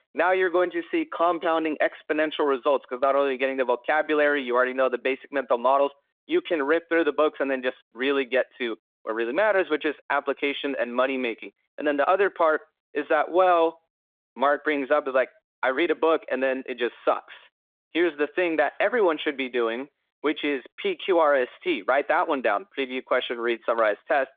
now you're going to see compounding exponential results because not only are you getting the vocabulary, you already know the basic mental models, you can rip through the books and then just really get to what really matters, which is application and money making. And then the other part is that, well, Mark brings up is like, I read a book and then it just sucks. Here's the thing that everyone should be doing, which is PQRST. Write that one down preview, question, read, summarize, test,